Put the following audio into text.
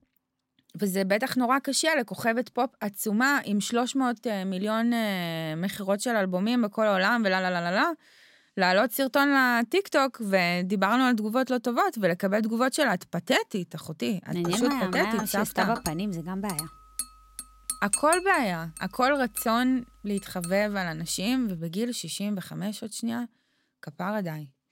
וזה בטח נורא קשה לכוכבת פופ עצומה עם 300 uh, מיליון uh, מכירות של אלבומים בכל העולם ולה, לה, לא, לה, לא, לה, לא, לה, לא. לה. לעלות סרטון לטיקטוק ודיברנו על תגובות לא טובות ולקבל תגובות שלה. את פתטית, אחותי, את פשוט פתטית, סבתא. מעניין מה, 100 שסתה בפנים זה גם בעיה. הכל בעיה, הכל רצון להתחבב על אנשים ובגיל 65 עוד שנייה, כפרה די.